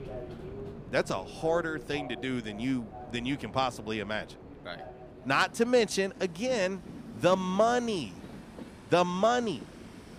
That's a harder thing to do than you than you can possibly imagine. Right. Not to mention again the money. The money.